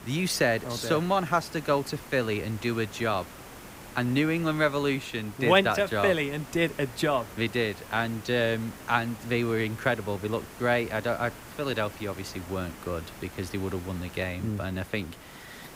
you said oh someone has to go to philly and do a job and New England Revolution did went that to job. Philly and did a job. They did, and um, and they were incredible. They looked great. I, don't, I Philadelphia obviously weren't good because they would have won the game. Mm. And I think